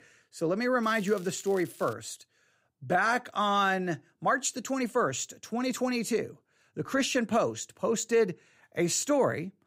So let me remind you of the story first. Back on March the 21st, 2022, the Christian Post posted a story,